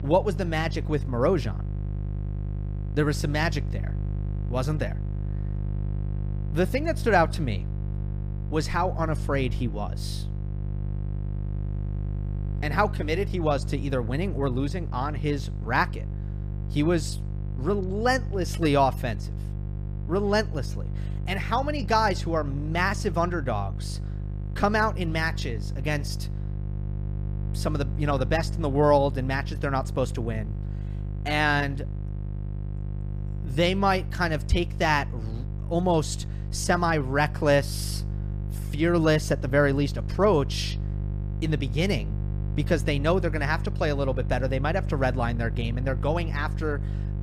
what was the magic with Marojan there was some magic there wasn't there the thing that stood out to me was how unafraid he was and how committed he was to either winning or losing on his racket he was relentlessly offensive relentlessly and how many guys who are massive underdogs Come out in matches against some of the you know the best in the world in matches they're not supposed to win, and they might kind of take that almost semi reckless, fearless at the very least approach in the beginning because they know they're going to have to play a little bit better. They might have to redline their game, and they're going after.